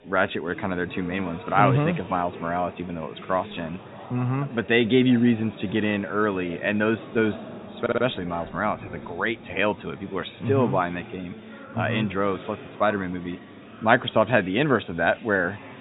Ratchet were kind of their two main ones, but I always mm-hmm. think of Miles Morales, even though it was cross gen. Mm-hmm. But they gave you reasons to get in early, and those those especially Miles Morales has a great tail to it. People are still mm-hmm. buying that game mm-hmm. uh, in droves. Plus, the Spider Man movie, Microsoft had the inverse of that, where